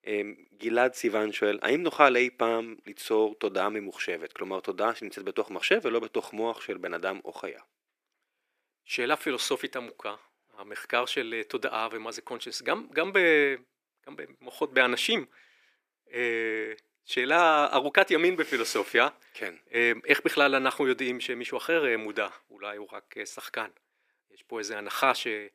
גלעד סיון שואל, האם נוכל אי פעם ליצור תודעה ממוחשבת? כלומר, תודעה שנמצאת בתוך מחשב ולא בתוך מוח של בן אדם או חיה. שאלה פילוסופית עמוקה, המחקר של תודעה ומה זה קונצ'נס, גם, גם, גם במוחות, באנשים. שאלה ארוכת ימין בפילוסופיה. כן. איך בכלל אנחנו יודעים שמישהו אחר מודע? אולי הוא רק שחקן. יש פה איזו הנחה